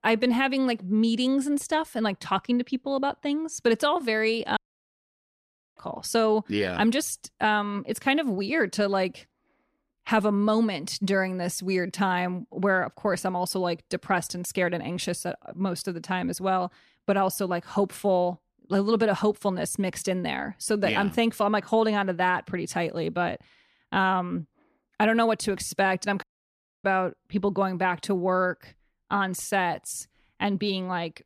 I've been having like meetings and stuff, and like talking to people about things, but it's all very, um, hypothetical. So yeah, I'm just, um, it's kind of weird to like have a moment during this weird time where, of course, I'm also like depressed and scared and anxious at most of the time as well, but also like hopeful a little bit of hopefulness mixed in there. So that yeah. I'm thankful. I'm like holding onto that pretty tightly, but um I don't know what to expect. And I'm kind about people going back to work on sets and being like,